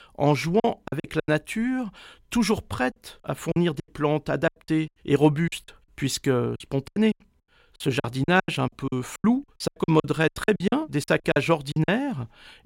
en jouant avec la nature, toujours prête à fournir des plantes adaptées et robustes, puisque spontanées. Ce jardinage un peu flou s'accommoderait très bien des saccages ordinaires